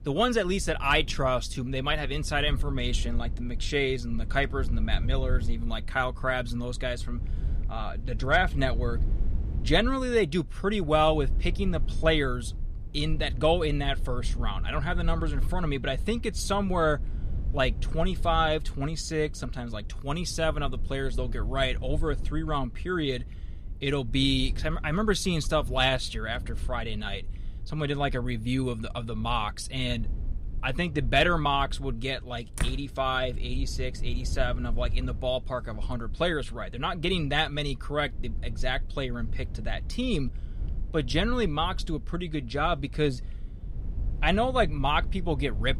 the ones at least that i trust who they might have inside information like the mcshays and the kypers and the matt millers and even like kyle krabs and those guys from uh, the draft network generally they do pretty well with picking the players in that go in that first round i don't have the numbers in front of me but i think it's somewhere like 25 26 sometimes like 27 of the players they'll get right over a three round period it'll be because I, m- I remember seeing stuff last year after friday night someone did like a review of the of the mocks and i think the better mocks would get like 85 86 87 of like in the ballpark of 100 players right they're not getting that many correct the exact player and pick to that team but generally mocks do a pretty good job because i know like mock people get